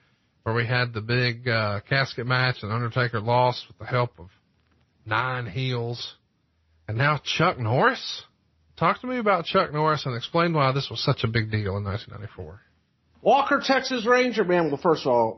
where we had the big uh, casket match and Undertaker lost with the help of nine heels. And now Chuck Norris, talk to me about Chuck Norris and explain why this was such a big deal in 1994. Walker Texas Ranger man. Well, first of all, uh,